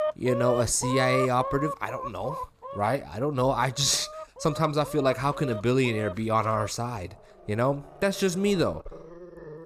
you know a cia operative i don't know right i don't know i just sometimes i feel like how can a billionaire be on our side you know that's just me though